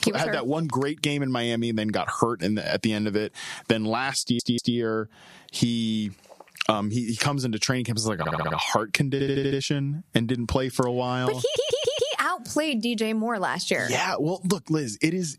he had hurt. that one great game in Miami and then got hurt in the, at the end of it. Then last year he. Um, he, he comes into training camps as like a heart condition and didn't play for a while. But he outplayed DJ Moore last year. Yeah. Well look, Liz, it is